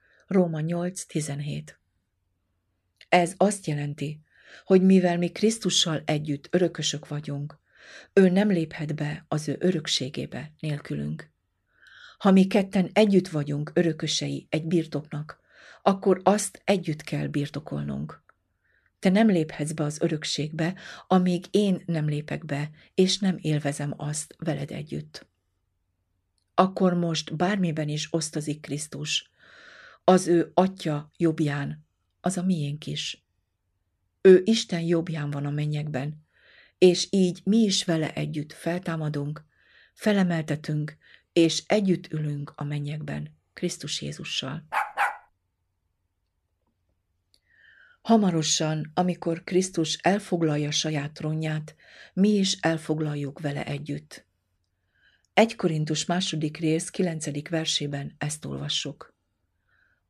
Róma 8.17 Ez azt jelenti, hogy mivel mi Krisztussal együtt örökösök vagyunk, ő nem léphet be az ő örökségébe nélkülünk. Ha mi ketten együtt vagyunk örökösei egy birtoknak, akkor azt együtt kell birtokolnunk. Te nem léphetsz be az örökségbe, amíg én nem lépek be és nem élvezem azt veled együtt. Akkor most bármiben is osztozik Krisztus, az Ő Atya jobbján, az a miénk is. Ő Isten jobbján van a mennyekben, és így mi is vele együtt feltámadunk, felemeltetünk és együtt ülünk a mennyekben Krisztus Jézussal. Hamarosan, amikor Krisztus elfoglalja saját trónját, mi is elfoglaljuk vele együtt. Egy Korintus második rész, kilencedik versében ezt olvassuk.